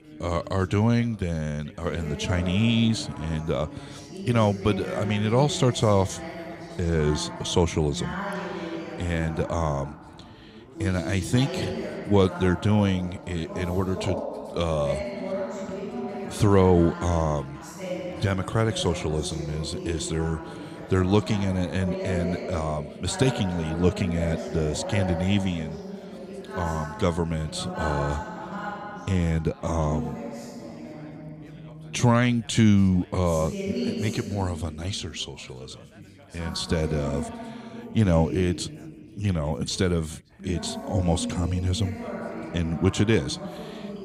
uh, are doing." Then, uh, and the Chinese, and uh, you know, but I mean, it all starts off as socialism, and um, and I think what they're doing in order to uh, throw um, democratic socialism is is their. They're looking at it and, and uh, mistakenly looking at the Scandinavian um, government uh, and um, trying to uh, make it more of a nicer socialism instead of, you know, it's you know instead of it's almost communism, and which it is,